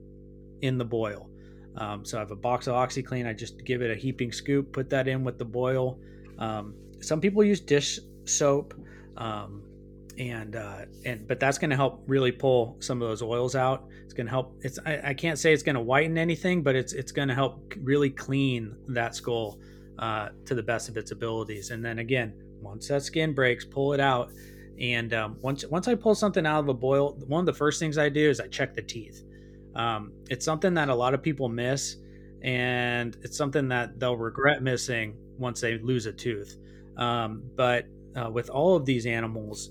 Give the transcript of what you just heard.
in the boil. Um, so I have a box of OxyClean. I just give it a heaping scoop. Put that in with the boil. Um, some people use dish soap, um, and uh, and but that's going to help really pull some of those oils out. It's going to help. It's I, I can't say it's going to whiten anything, but it's it's going to help really clean that skull uh, to the best of its abilities. And then again, once that skin breaks, pull it out. And um, once once I pull something out of a boil, one of the first things I do is I check the teeth. Um, it's something that a lot of people miss, and it's something that they'll regret missing once they lose a tooth. Um, but uh, with all of these animals,